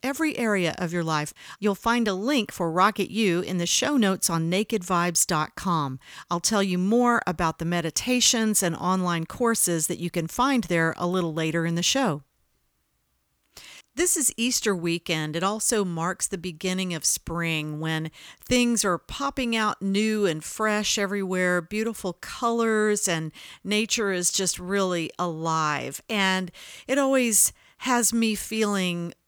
every area of your life. You'll find a link for Rocket U in the show notes on nakedvibes.com. I'll tell you more about the meditations and online courses that you can find. There, a little later in the show. This is Easter weekend. It also marks the beginning of spring when things are popping out new and fresh everywhere, beautiful colors, and nature is just really alive. And it always has me feeling